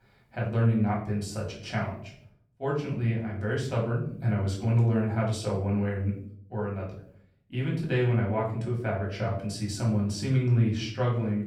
had learning not been such a challenge. Fortunately, I am very stubborn, and I was going to learn how to sew one way or another. Even today, when I walk into a fabric shop and see someone seemingly struggling,